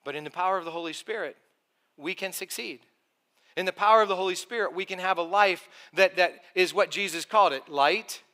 But in the power of the Holy Spirit, we can succeed. In the power of the Holy Spirit, we can have a life that, that is what Jesus called it light